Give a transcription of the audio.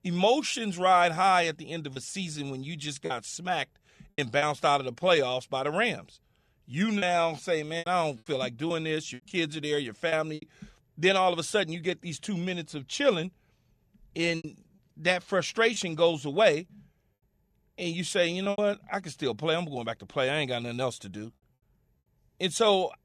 Emotions ride high at the end of a season when you just got smacked and bounced out of the playoffs by the Rams. You now say, man, I don't feel like doing this. Your kids are there, your family. Then all of a sudden you get these two minutes of chilling and that frustration goes away. And you say, you know what? I can still play. I'm going back to play. I ain't got nothing else to do. And so